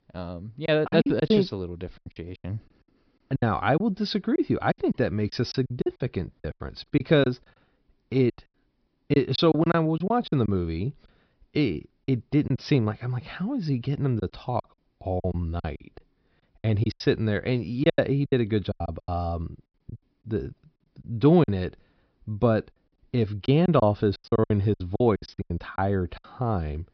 um, yeah, that, that, that's think, just a little differentiation. Now, I will disagree with you. I think that makes a significant difference because it it so when I was watching the movie, it it didn't seem like I'm like, how is he getting him to talk? all night. And he's sitting there and yeah, he did a good job um the doing it, but if Gandalf is throwing his voice the entire time,